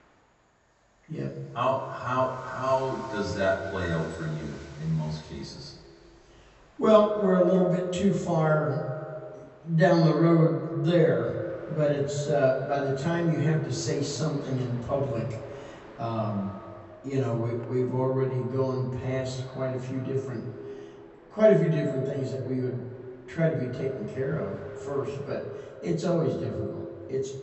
Yep. How, how how does that play out for you in most cases? Well, we're a little bit too far down the road there, but it's uh, by the time you have to say something in public, um, you know we, we've already gone past quite a few different quite a few different things that we would try to be taken care of first, but it's always difficult. It's